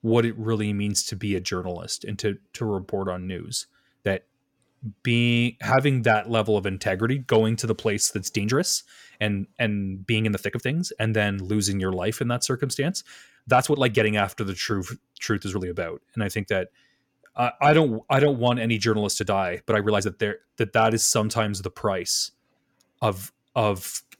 what it really means to be a journalist and to to report on news that being having that level of integrity, going to the place that's dangerous and and being in the thick of things and then losing your life in that circumstance. That's what like getting after the truth truth is really about, and I think that I, I don't I don't want any journalists to die, but I realize that there that that is sometimes the price of of